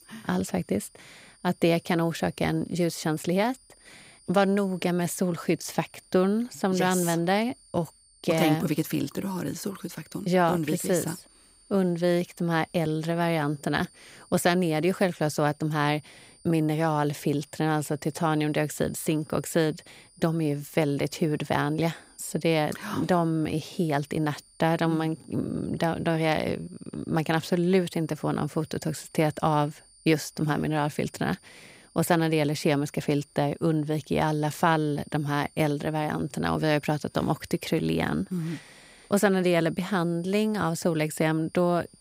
alls, faktiskt. Att det kan orsaka en ljuskänslighet. Var noga med solskyddsfaktorn som yes. du använder. Och och tänk på vilket filter du har i solskyddsfaktorn. Ja, Undvik Undvik de här äldre varianterna. Och Sen är det ju självklart så att de här mineralfiltren, alltså titaniumdioxid, zinkoxid, de är ju väldigt hudvänliga. Så det, ja. De är helt inerta. De, mm. man, de, de är, man kan absolut inte få någon fototoxicitet av just de här mineralfiltren. Och sen när det gäller kemiska filter, undvik i alla fall de här äldre varianterna. Och Vi har ju pratat om igen. Mm. Och sen När det gäller behandling av solexam, då